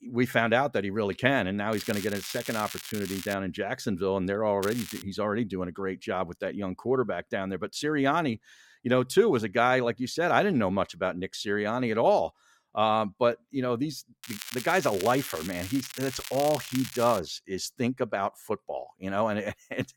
we found out that he really can, and now he's going to get a second opportunity down in Jacksonville. And they're already—he's do- already doing a great job with that young quarterback down there. But Sirianni, you know, too, was a guy like you said. I didn't know much about Nick Sirianni at all, uh, but you know, these—the the guy's a lifer, man. He's—that's all he does is think about football, you know. And it, it,